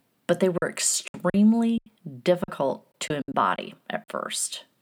but they were extremely difficult to embody at first,